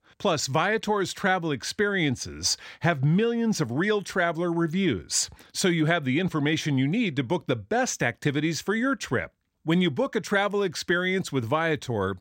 Plus, Viator's travel experiences have millions of real traveler reviews, so you have the information you need to book the best activities for your trip. When you book a travel experience with Viator,